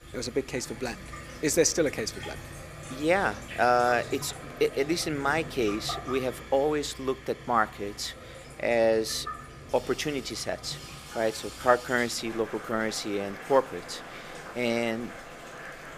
there was a big case for blend is there still a case for blend yeah uh, it's, at least in my case we have always looked at markets as opportunity sets right so hard currency local currency and corporates and